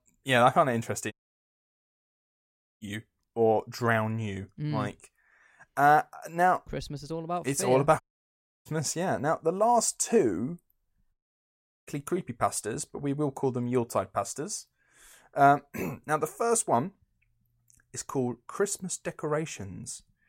yeah, I find it interesting. you or drown you, Mike. Mm. Uh, now, Christmas is all about it's fear. all about Christmas, yeah. Now, the last two basically creepy pastas, but we will call them yuletide pastas. Um, now, the first one is called Christmas decorations,